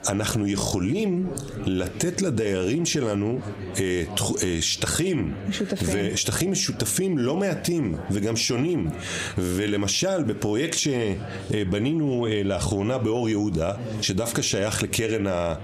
אנחנו יכולים לתת לדיירים שלנו שטחים משותפים, ושטחים משותפים לא מעטים וגם שונים. ולמשל, בפרויקט שבנינו לאחרונה באור יהודה, שדווקא שייך לקרן